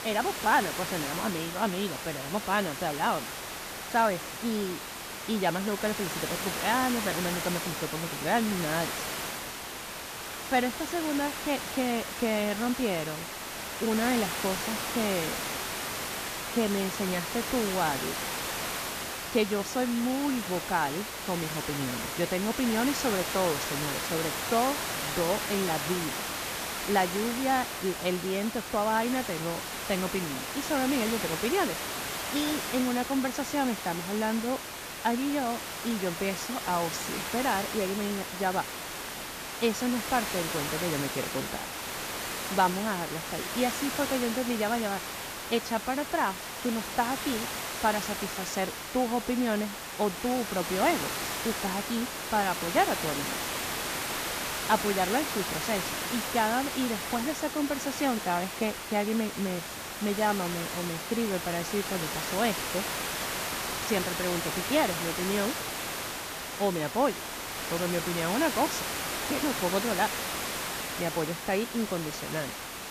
éramos panos, pues, no éramos amigos, amigos, pero éramos panos, o sea, hablábamos, ¿sabes? Y... Y ya más nunca lo felicité por su cumpleaños, más nunca me felicitó por mi cumpleaños, ni nada dice. Pero esta segunda vez que, que, que rompieron, una de las cosas que, que me enseñaste tú, Wagy, que yo soy muy vocal con mis opiniones. Yo tengo opiniones sobre todo, señores, sobre todo en la vida. La lluvia, el, el viento, toda vaina, tengo, tengo opiniones. Y sobre Miguel yo tengo opiniones. Y en una conversación estamos hablando. Aquí yo, y yo empiezo a vociferar, y alguien me dice, Ya va, eso no es parte del cuento que yo me quiero contar. Vamos a darlo hasta ahí. Y así fue que yo entendí: Ya va, ya va, echa para atrás. Tú no estás aquí para satisfacer tus opiniones o tu propio ego. Tú estás aquí para apoyar a tu amiga, apoyarla en su proceso. Y cada y después de esa conversación, cada vez que, que alguien me, me, me llama me, o me escribe para decir: Coño, pasó esto. Siempre pregunto, ¿qué quieres, mi opinión o mi apoyo? Porque mi opinión es una cosa que no puedo controlar. Mi apoyo está ahí, incondicional.